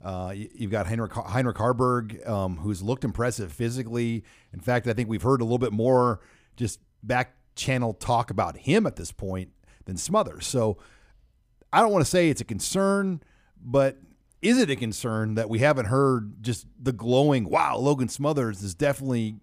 uh, you've got Heinrich, Heinrich Harburg, um, who's looked impressive physically. In fact, I think we've heard a little bit more just back channel talk about him at this point than Smothers. So I don't want to say it's a concern, but. Is it a concern that we haven't heard just the glowing? Wow, Logan Smothers is definitely